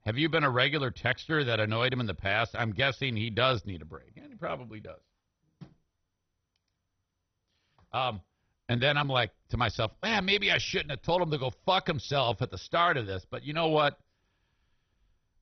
Have you been a regular texter that annoyed him in the past? I'm guessing he does need a break, and yeah, he probably does. Um, and then I'm like to myself, yeah, maybe I shouldn't have told him to go fuck himself at the start of this, but you know what?